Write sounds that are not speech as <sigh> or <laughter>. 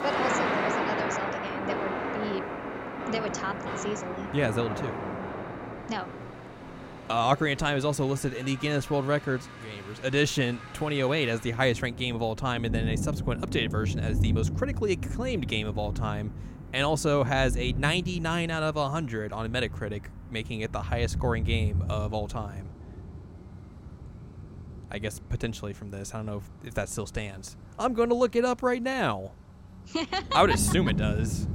but also, there's another Zelda game that would be that would top this easily. Yeah, Zelda two. No. Uh, Ocarina of time is also listed in the guinness world records gamers edition 2008 as the highest ranked game of all time and then in a subsequent updated version as the most critically acclaimed game of all time and also has a 99 out of 100 on metacritic making it the highest scoring game of all time i guess potentially from this i don't know if, if that still stands i'm going to look it up right now <laughs> i would assume it does